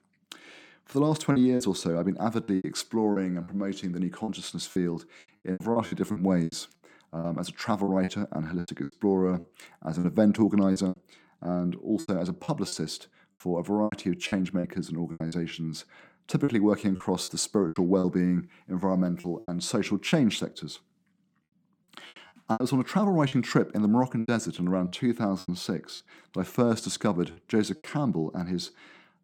For the last 20 years or so, I've been avidly exploring and promoting the new consciousness field in a variety of different ways. Um, as a travel writer and holistic explorer, as an event organiser, and also as a publicist for a variety of change makers and organisations, typically working across the spiritual well being, environmental, and social change sectors. And it was on a travel writing trip in the Moroccan desert in around 2006 that I first discovered Joseph Campbell and his